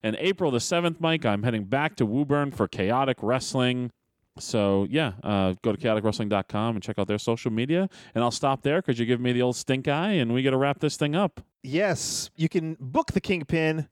And April the 7th, Mike, I'm heading back to Woburn for Chaotic Wrestling. So, yeah, uh, go to ChaoticWrestling.com and check out their social media. And I'll stop there because you give me the old stink eye, and we got to wrap this thing up. Yes, you can book the Kingpin